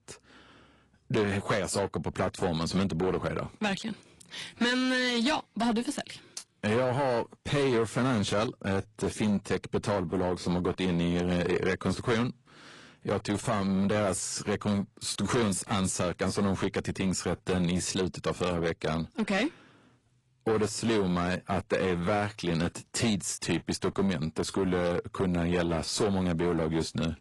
det sker saker på plattformen som inte borde ske då. Verkligen. Men ja, vad har du för sälj? Jag har Payer Financial, ett fintech betalbolag som har gått in i rekonstruktion. Jag tog fram deras rekonstruktionsansökan som de skickade till tingsrätten i slutet av förra veckan. Okay. Och det slog mig att det är verkligen ett tidstypiskt dokument. Det skulle kunna gälla så många bolag just nu.